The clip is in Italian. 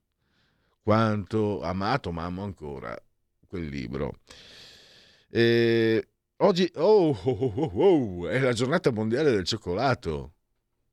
Quanto amato, ma amo ancora quel libro. E oggi, oh, oh, oh, oh, oh, è la giornata mondiale del cioccolato.